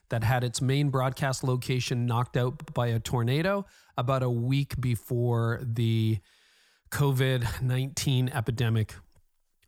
that had its main broadcast location knocked out by a tornado about a week before the COVID 19 epidemic.